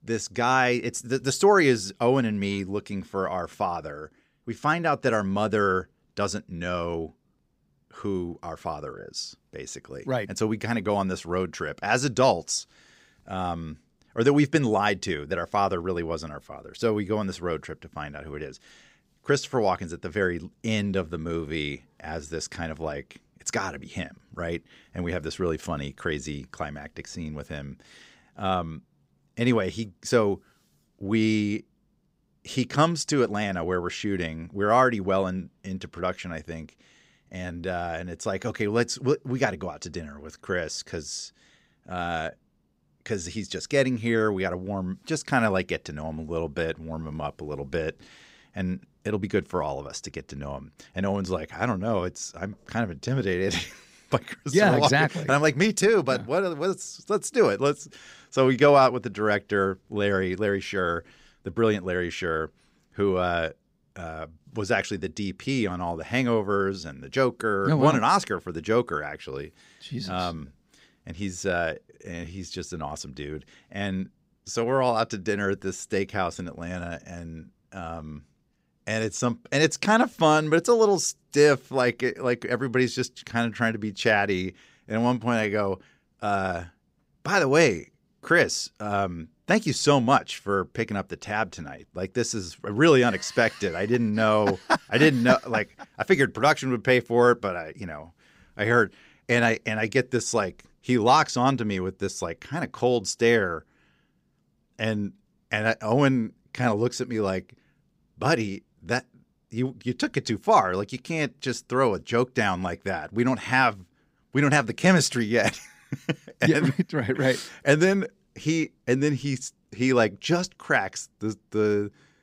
this guy, it's the, the story is Owen and me looking for our father. We find out that our mother doesn't know who our father is, basically. Right. And so we kind of go on this road trip as adults, um, or that we've been lied to, that our father really wasn't our father. So we go on this road trip to find out who it is. Christopher Walken's at the very end of the movie as this kind of like, it's got to be him. Right. And we have this really funny, crazy climactic scene with him. Um, Anyway, he so we he comes to Atlanta where we're shooting. We're already well in, into production, I think, and uh and it's like okay, let's we, we got to go out to dinner with Chris because uh, cause he's just getting here. We got to warm, just kind of like get to know him a little bit, warm him up a little bit, and it'll be good for all of us to get to know him. And Owen's like, I don't know, it's I'm kind of intimidated. yeah Walker. exactly and i'm like me too but yeah. what what's, let's do it let's so we go out with the director larry larry sure the brilliant larry sure who uh uh was actually the dp on all the hangovers and the joker no won an oscar for the joker actually jesus um and he's uh and he's just an awesome dude and so we're all out to dinner at this steakhouse in atlanta and um and it's some, and it's kind of fun, but it's a little stiff. Like, like everybody's just kind of trying to be chatty. And at one point, I go, uh, "By the way, Chris, um, thank you so much for picking up the tab tonight. Like, this is really unexpected. I didn't know. I didn't know. Like, I figured production would pay for it, but I, you know, I heard. And I, and I get this like he locks onto me with this like kind of cold stare. And and I, Owen kind of looks at me like, buddy that you you took it too far like you can't just throw a joke down like that we don't have we don't have the chemistry yet and, yeah, right, right right and then he and then he's he like just cracks the the